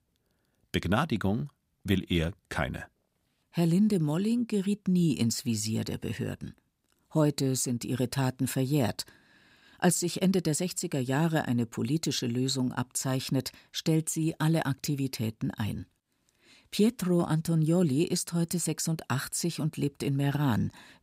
Begnadigung will er keine. Herr Linde Molling geriet nie ins Visier der Behörden. Heute sind ihre Taten verjährt. Als sich Ende der 60er Jahre eine politische Lösung abzeichnet, stellt sie alle Aktivitäten ein. Pietro Antonioli ist heute 86 und lebt in Meran,